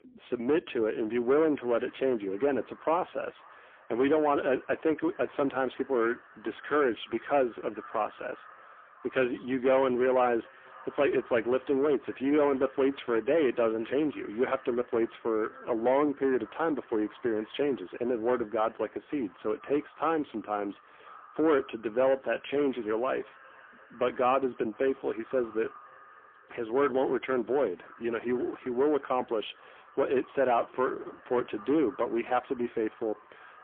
submit to it and be willing to let it change you again it's a process and we don't want i think sometimes people are discouraged because of the process because you go and realize it's like it's like lifting weights if you go and lift weights for a day it doesn't change you you have to lift weights for a long period of time before you experience changes and the word of god's like a seed so it takes time sometimes for it to develop that change in your life. But God has been faithful. He says that His word won't return void. You know, He, w- he will accomplish what it set out for, for it to do. But we have to be faithful